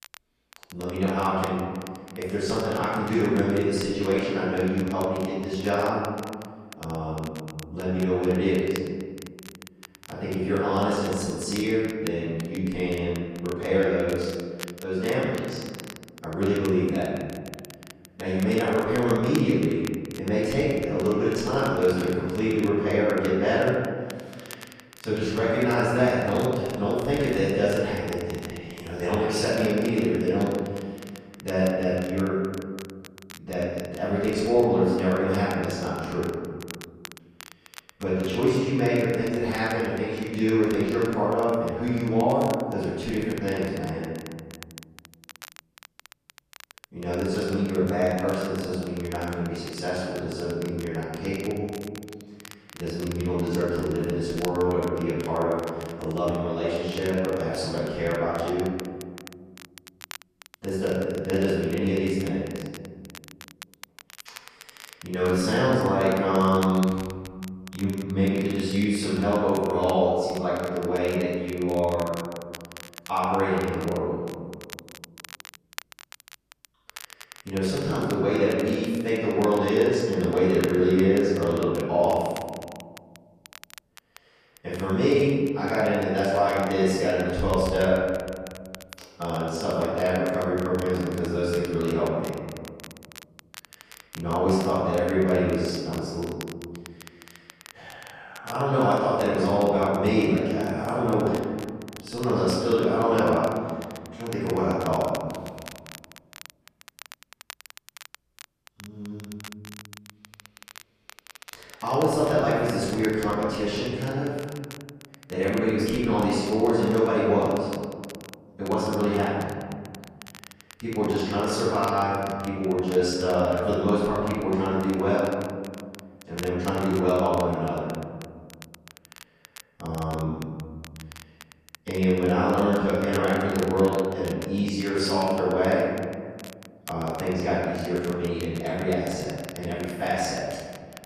Let me know how I can if there's something I can do to remedy the situation. I know you helped me get this job. Um, let me know what it is. I think if you're honest and sincere then you can repair those those damages. I really believe that. Now you may not repair them immediately. It may take a little bit of time for those to completely repair or get better. So just recognize that. Don't don't think if that doesn't they, they, you know they don't accept me immediately or they don't that that you're that everything's horrible or it's never going to happen. That's not true. But the choices you make, or things that happen, or things you do, or things you're a part of, and who you are—those are two different things, man. You know, this doesn't mean you're a bad person. This doesn't mean you're not going to be successful. It doesn't mean you're not capable. It doesn't mean you don't deserve to live in this world or to be a part of a loving relationship or to have somebody care about you. This does, that doesn't mean any of these things. You know, it sounds like. Um, you maybe could just use some help overall it seems like with the way that you are operating in the world you know sometimes the way that we think the world is and the way that it really is are a little bit off and for me i got in. that's why i did got into 12 step uh, and stuff like that recovery programs because those things really helped me you know i always thought that everybody was i was I don't know. I thought that it was all about me. Like I don't know. Sometimes I still do. I don't know. I' trying to think of what I thought. Mm. I always thought that life was this weird competition, kind of that everybody was keeping all these scores, and nobody was. It wasn't really happening. People were just trying to survive, and people were just, uh, and for the most part, people were trying to do well, and they were trying to do well by one another. Um, and when I learned to interact with the world at an easier, softer way, uh things got easier for me in every asset, in every facet,